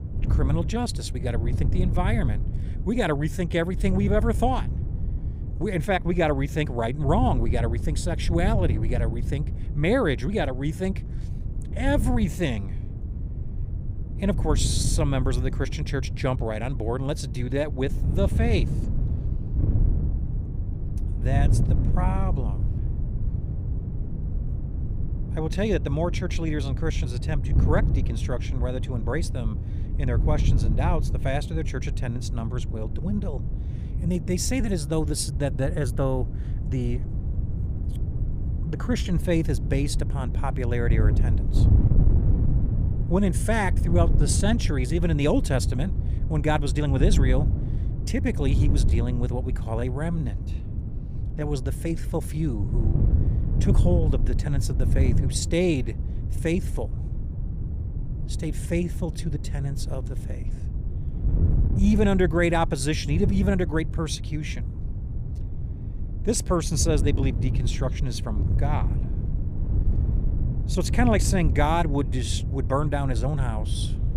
criminal justice. We got to rethink the environment. We got to rethink everything we've ever thought. We, in fact, we got to rethink right and wrong. We got to rethink sexuality. We got to rethink marriage. We got to rethink everything. And of course, some members of the Christian church jump right on board, and let's do that with the faith. That's the problem. I will tell you that the more church leaders and Christians attempt to correct deconstruction, rather to embrace them in their questions and doubts, the faster their church attendance numbers will dwindle. And they, they say that as though this, that, that as though the, the Christian faith is based upon popularity or attendance. When in fact, throughout the centuries, even in the Old Testament, when God was dealing with Israel, typically he was dealing with what we call a remnant. That was the faithful few who took hold of the tenets of the faith, who stayed faithful, stayed faithful to the tenets of the faith, even under great opposition, even under great persecution. This person says they believe deconstruction is from God. So it's kind of like saying God would just would burn down His own house